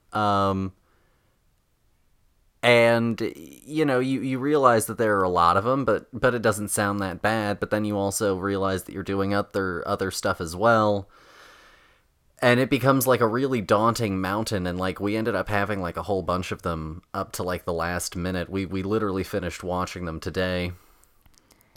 Um, and, you know, you you realize that there are a lot of them, but, but it doesn't sound that bad, but then you also realize that you're doing other, other stuff as well, and it becomes, like, a really daunting mountain, and, like, we ended up having, like, a whole bunch of them up to, like, the last minute. We, we literally finished watching them today.